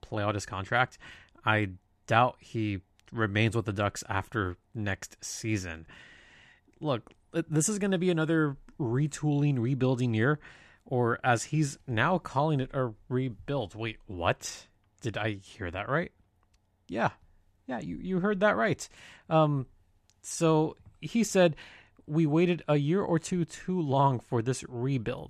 play out his contract. I doubt he remains with the Ducks after next season. Look, this is going to be another retooling, rebuilding year, or as he's now calling it, a rebuild. Wait, what? did i hear that right yeah yeah you, you heard that right Um, so he said we waited a year or two too long for this